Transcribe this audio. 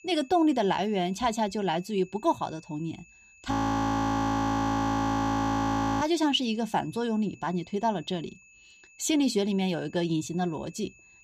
那个动力的来源恰恰就来自于不够好的童年，它就像是一个反作用力，把你推到了这里。心理学里面有一个隐形的逻辑